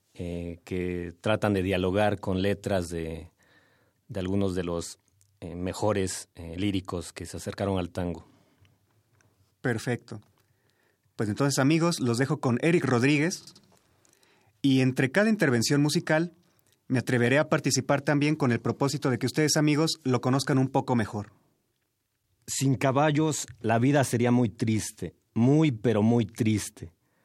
eh, que tratan de dialogar con letras de, de algunos de los eh, mejores eh, líricos que se acercaron al tango. Perfecto. Pues entonces, amigos, los dejo con Eric Rodríguez. Y entre cada intervención musical, me atreveré a participar también con el propósito de que ustedes, amigos, lo conozcan un poco mejor. Sin caballos, la vida sería muy triste, muy pero muy triste.